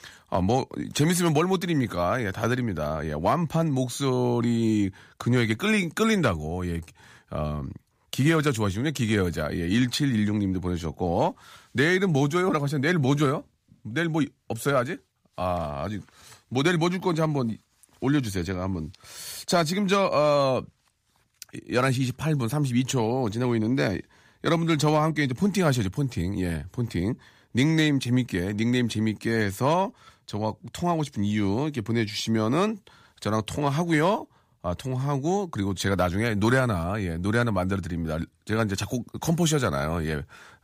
아, 어, 뭐, 재밌으면 뭘못 드립니까? 예. 다 드립니다. 예. 완판 목소리 그녀에게 끌린, 끌린다고. 예. 어. 기계여자 좋아하시군요, 기계여자. 예, 1716님도 보내주셨고, 내일은 뭐 줘요? 라고 하셨는데, 내일 뭐 줘요? 내일 뭐, 없어요, 아직? 아, 아직, 모델 뭐 일뭐줄 건지 한번 올려주세요, 제가 한 번. 자, 지금 저, 어, 11시 28분, 32초 지나고 있는데, 여러분들 저와 함께 이제 폰팅 하셔야죠, 폰팅. 예, 폰팅. 닉네임 재밌게, 닉네임 재밌게 해서, 저와 통하고 화 싶은 이유 이렇게 보내주시면은, 저랑 통화하고요, 아, 통화하고 그리고 제가 나중에 노래 하나, 예, 노래 하나 만들어 드립니다. 제가 이제 자꾸 컴포셔잖아요. 예,